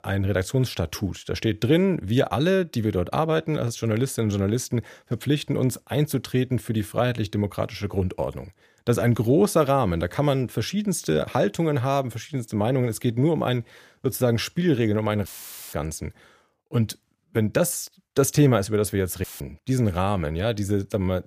ein Redaktionsstatut. Da steht drin, wir alle, die wir dort arbeiten als Journalistinnen und Journalisten, verpflichten uns einzutreten für die freiheitlich-demokratische Grundordnung. Das ist ein großer Rahmen. Da kann man verschiedenste Haltungen haben, verschiedenste Meinungen. Es geht nur um ein sozusagen Spielregeln, um einen Ganzen. Und wenn das das thema ist über das wir jetzt reden diesen rahmen ja diese mal,